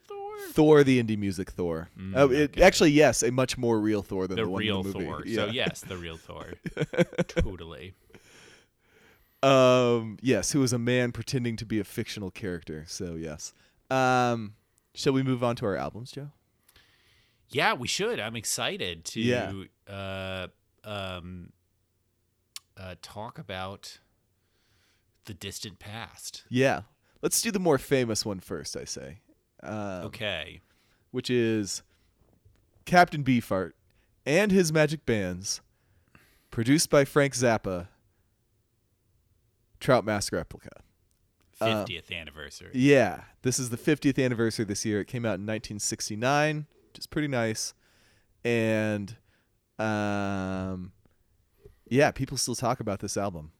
Thor. Thor, the indie music Thor. Mm, uh, okay. it, actually, yes, a much more real Thor than the, the one real in the movie. Thor. The real yeah. Thor. So, yes, the real Thor. totally. Um, yes, who was a man pretending to be a fictional character. So, yes. Um, shall we move on to our albums, Joe? Yeah, we should. I'm excited to yeah. uh, um, uh, talk about the distant past. Yeah. Let's do the more famous one first, I say. Uh um, okay. which is Captain Beefart and his magic bands produced by Frank Zappa. Trout Mask Replica. Fiftieth um, anniversary. Yeah. This is the fiftieth anniversary of this year. It came out in nineteen sixty nine, which is pretty nice. And um, Yeah, people still talk about this album,